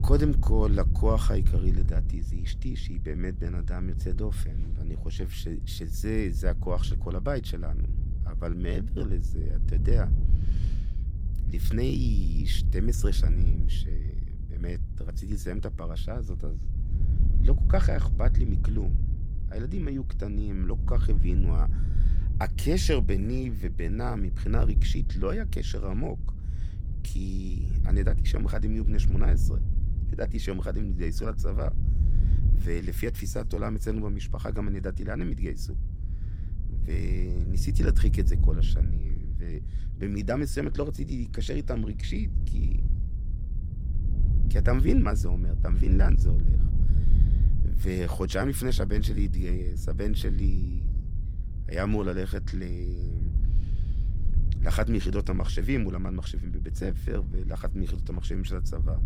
קודם כל, הכוח העיקרי לדעתי זה אשתי, שהיא באמת בן אדם יוצא דופן, ואני חושב ש- שזה זה הכוח של כל הבית שלנו. אבל מעבר לזה, אתה יודע, לפני 12 שנים, שבאמת רציתי לסיים את הפרשה הזאת, אז לא כל כך היה אכפת לי מכלום. הילדים היו קטנים, לא כל כך הבינו. הקשר ביני ובינם מבחינה רגשית לא היה קשר עמוק, כי אני ידעתי שהם אחד הם יהיו בני 18. ידעתי שיום אחד הם יתגייסו לצבא, ולפי התפיסת עולם אצלנו במשפחה, גם אני ידעתי לאן הם יתגייסו. וניסיתי להדחיק את זה כל השנים, ובמידה מסוימת לא רציתי להיקשר איתם רגשית, כי... כי אתה מבין מה זה אומר, אתה מבין לאן זה הולך. וחודשיים לפני שהבן שלי התגייס, הבן שלי היה אמור ללכת ל... לאחת מיחידות המחשבים, הוא למד מחשבים בבית ספר, ולאחת מיחידות המחשבים של הצבא.